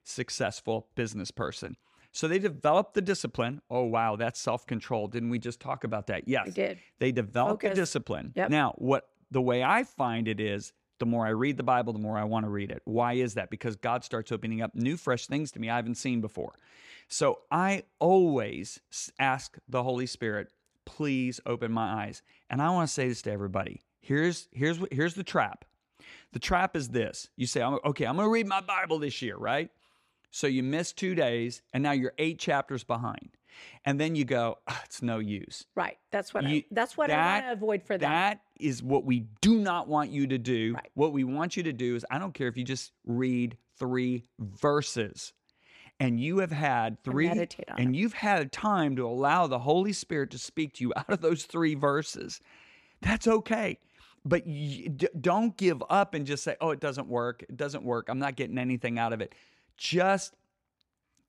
successful business person, so they developed the discipline. Oh wow, that's self control. Didn't we just talk about that? Yes, did. they developed a the discipline. Yep. Now, what the way I find it is. The more I read the Bible, the more I want to read it. Why is that? Because God starts opening up new, fresh things to me I haven't seen before. So I always ask the Holy Spirit, "Please open my eyes." And I want to say this to everybody: here's here's here's the trap. The trap is this: you say, "Okay, I'm going to read my Bible this year," right? So you miss two days, and now you're eight chapters behind. And then you go, oh, it's no use. Right. That's what you, I, that, I want to avoid for that. That is what we do not want you to do. Right. What we want you to do is I don't care if you just read three verses and you have had three, and it. you've had time to allow the Holy Spirit to speak to you out of those three verses. That's okay. But you, don't give up and just say, oh, it doesn't work. It doesn't work. I'm not getting anything out of it. Just